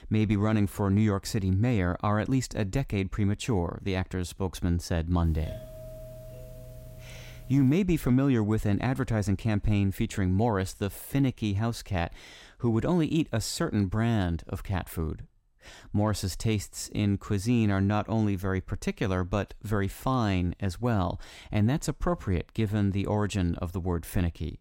may be running for New York City mayor are at least a decade premature, the actor's spokesman said Monday. You may be familiar with an advertising campaign featuring Morris, the finicky house cat, who would only eat a certain brand of cat food morris's tastes in cuisine are not only very particular but very fine as well and that's appropriate given the origin of the word finicky